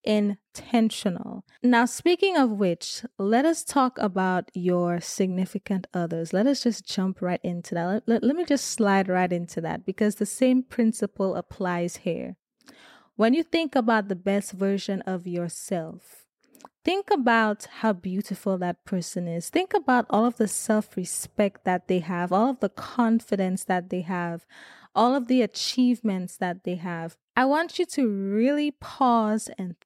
Intentional. Now, speaking of which, let us talk about your significant others. Let us just jump right into that. Let, let, let me just slide right into that because the same principle applies here. When you think about the best version of yourself, think about how beautiful that person is. Think about all of the self respect that they have, all of the confidence that they have, all of the achievements that they have. I want you to really pause and